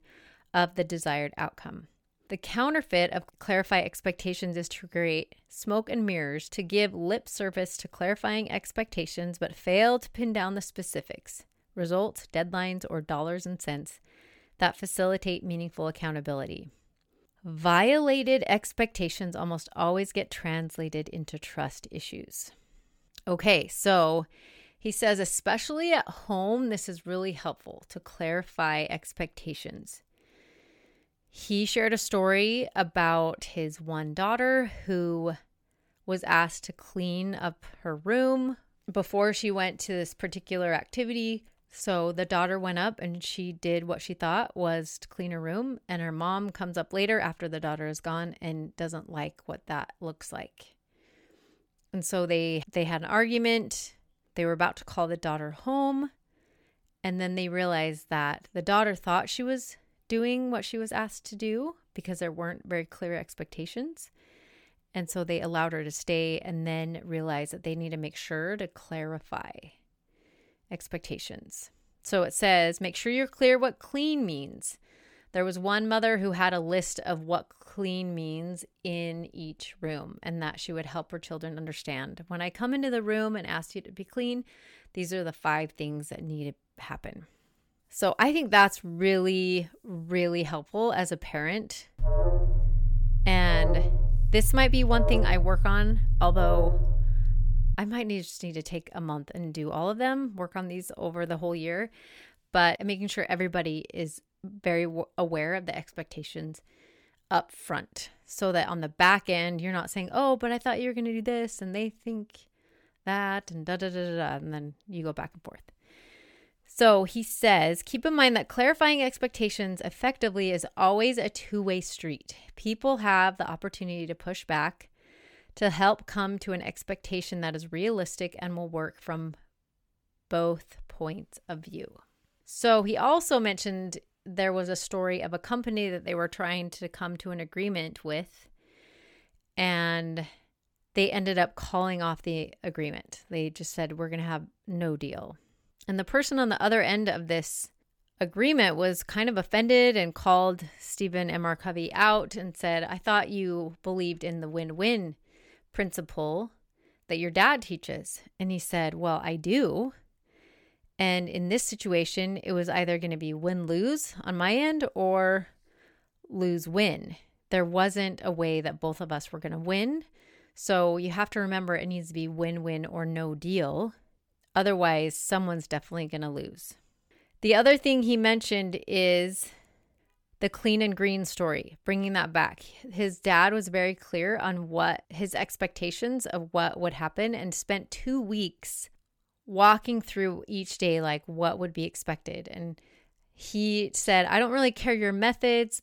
of the desired outcome. The counterfeit of clarify expectations is to create smoke and mirrors to give lip service to clarifying expectations but fail to pin down the specifics, results, deadlines, or dollars and cents that facilitate meaningful accountability. Violated expectations almost always get translated into trust issues. Okay, so he says, especially at home, this is really helpful to clarify expectations. He shared a story about his one daughter who was asked to clean up her room before she went to this particular activity so the daughter went up and she did what she thought was to clean her room and her mom comes up later after the daughter is gone and doesn't like what that looks like and so they they had an argument they were about to call the daughter home and then they realized that the daughter thought she was doing what she was asked to do because there weren't very clear expectations and so they allowed her to stay and then realized that they need to make sure to clarify Expectations. So it says, make sure you're clear what clean means. There was one mother who had a list of what clean means in each room and that she would help her children understand. When I come into the room and ask you to be clean, these are the five things that need to happen. So I think that's really, really helpful as a parent. And this might be one thing I work on, although. I might need to just need to take a month and do all of them, work on these over the whole year, but making sure everybody is very aware of the expectations up front so that on the back end, you're not saying, oh, but I thought you were going to do this and they think that and da, da da da da. And then you go back and forth. So he says, keep in mind that clarifying expectations effectively is always a two way street. People have the opportunity to push back. To help come to an expectation that is realistic and will work from both points of view. So, he also mentioned there was a story of a company that they were trying to come to an agreement with, and they ended up calling off the agreement. They just said, We're going to have no deal. And the person on the other end of this agreement was kind of offended and called Stephen M.R. Covey out and said, I thought you believed in the win win. Principle that your dad teaches. And he said, Well, I do. And in this situation, it was either going to be win lose on my end or lose win. There wasn't a way that both of us were going to win. So you have to remember it needs to be win win or no deal. Otherwise, someone's definitely going to lose. The other thing he mentioned is. The clean and green story, bringing that back. His dad was very clear on what his expectations of what would happen and spent two weeks walking through each day, like what would be expected. And he said, I don't really care your methods,